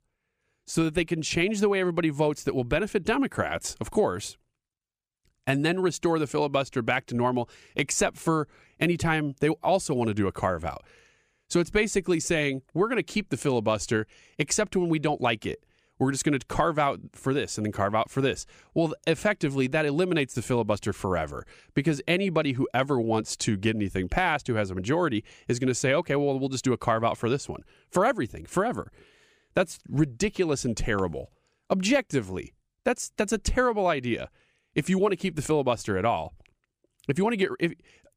so that they can change the way everybody votes that will benefit Democrats, of course, and then restore the filibuster back to normal, except for any time they also want to do a carve out. So it's basically saying we're going to keep the filibuster except when we don't like it. We're just going to carve out for this, and then carve out for this. Well, effectively, that eliminates the filibuster forever because anybody who ever wants to get anything passed who has a majority is going to say, "Okay, well, we'll just do a carve out for this one." For everything, forever. That's ridiculous and terrible. Objectively, that's that's a terrible idea. If you want to keep the filibuster at all, if you want to get,